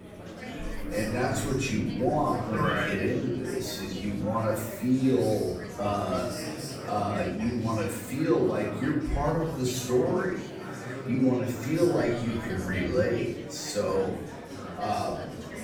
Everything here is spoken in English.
and that's what you want when right. you get into this is you want to feel uh uh, you want to feel like you're part of the story. You want to feel like you can relate. So, um,